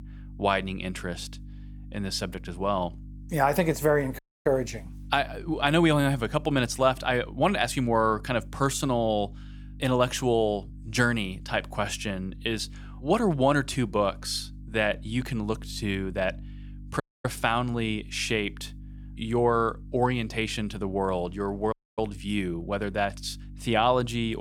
widening interest in this subject as well. Yeah I think it's very encouraging I I know we only have a couple minutes left I wanted to ask you more kind of personal intellectual journey type question is what are one or two books that you can look to that profoundly shaped, your orientation to the world, your worldview—whether that's theology